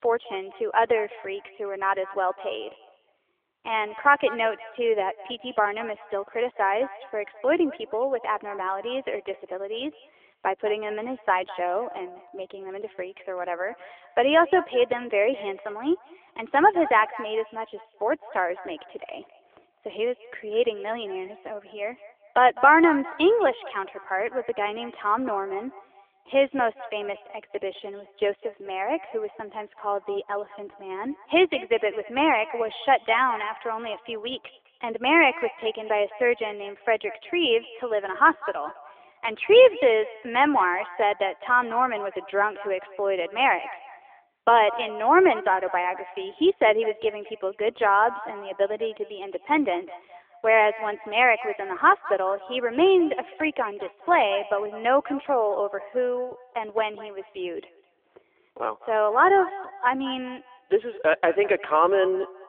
to other freaks who were not as well paid. And Crockett notes too that P.T. Barnum is still criticized for exploiting people with abnormalities or disabilities by putting them in his sideshow and making them into freaks or whatever. But he also paid them very handsomely, and some of his acts made as much as sports stars make today. So he was creating millionaires over here. But Barnum's English counterpart was a guy named Tom Norman. His most famous exhibition was Joseph Merrick, who was sometimes called the Elephant Man. His exhibit with Merrick was shut down after only a few weeks, and Merrick was taken by a surgeon named Frederick Treves to live in a hospital. And Treves's memoir said that Tom Norman was a drunk who exploited Merrick but in norman's autobiography he said he was giving people good jobs and the ability to be independent whereas once merrick was in the hospital he remained a freak on display but with no control over who and when he was viewed wow. so a lot of i mean this is uh, i think a common